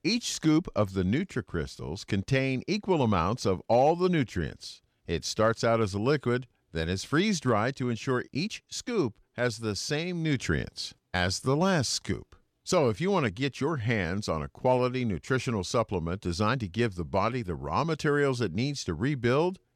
Each scoop of the NutraCrystals contains equal amounts of all the nutrients. It starts out as a liquid. Then it's freeze-dried to ensure each scoop has the same nutrients as the last scoop. So if you want to get your hands on a quality nutritional supplement designed to give the body the raw materials it needs to rebuild